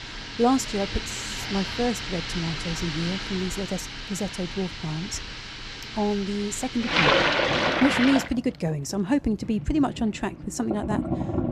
last year i picked my first red tomatoes in here from these lazetto dwarf plants on the 2nd of June, which for me is pretty good going. So I'm hoping to be pretty much on track with something like that